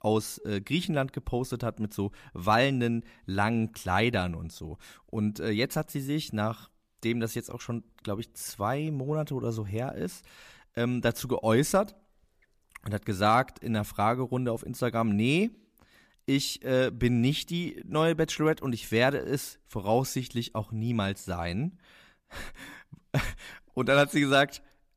aus äh, Griechenland gepostet hat mit so wallenden, langen Kleidern und so. Und äh, jetzt hat sie sich nach dem das jetzt auch schon, glaube ich, zwei Monate oder so her ist, ähm, dazu geäußert und hat gesagt in der Fragerunde auf Instagram, nee, ich äh, bin nicht die neue Bachelorette und ich werde es voraussichtlich auch niemals sein. und dann hat sie gesagt,